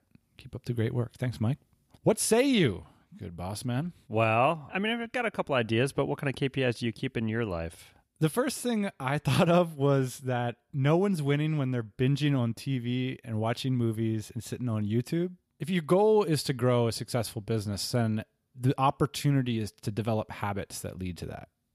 Keep up the great work. Thanks, Mike. What say you? Good boss, man. Well, I mean, I've got a couple ideas, but what kind of KPIs do you keep in your life? The first thing I thought of was that no one's winning when they're binging on TV and watching movies and sitting on YouTube if your goal is to grow a successful business then the opportunity is to develop habits that lead to that